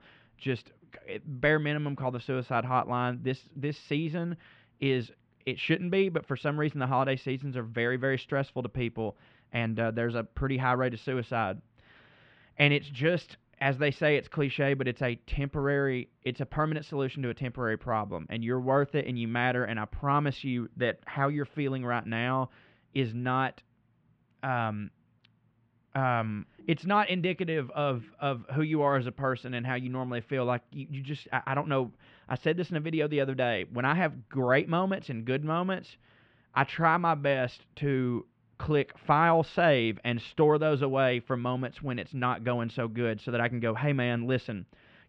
Just bare minimum, call the suicide hotline. This this season is it shouldn't be, but for some reason the holiday seasons are very, very stressful to people, and uh, there's a pretty high rate of suicide, and it's just as they say it's cliche but it's a temporary it's a permanent solution to a temporary problem and you're worth it and you matter and i promise you that how you're feeling right now is not um um it's not indicative of of who you are as a person and how you normally feel like you, you just I, I don't know i said this in a video the other day when i have great moments and good moments i try my best to Click File Save and store those away for moments when it's not going so good so that I can go, hey man, listen,